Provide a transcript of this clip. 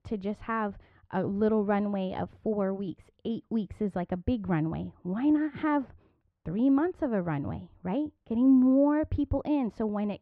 to just have a little runway of four weeks. Eight weeks is like a big runway. Why not have? Three months of a runway, right? Getting more people in. So when it